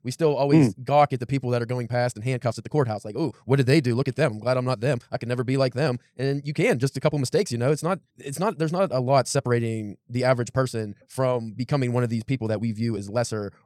we still always mm. gawk at the people that are going past in handcuffs at the courthouse, like, oh, what did they do? Look at them. I'm glad I'm not them. I could never be like them. And you can, just a couple mistakes, you know. It's not, it's not, there's not a lot separating the average person from becoming one of these people that we view as lesser